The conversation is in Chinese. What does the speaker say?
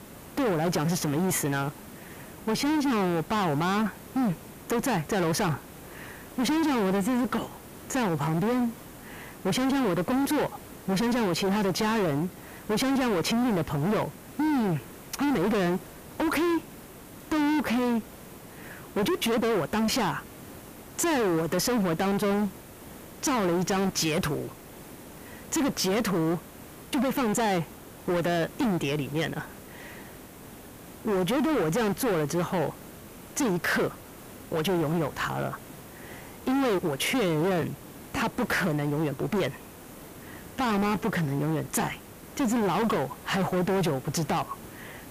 对我来讲是什么意思呢？我想想，我爸、我妈，嗯，都在在楼上。我想想我的这只狗在我旁边。我想想我的工作，我想想我其他的家人，我想想我亲近的朋友，嗯，他们每一个人 OK 都 OK。我就觉得我当下在我的生活当中照了一张截图，这个截图就被放在我的硬碟里面了。我觉得我这样做了之后，这一刻我就拥有它了，因为我确认它不可能永远不变，爸妈不可能永远在，这只老狗还活多久我不知道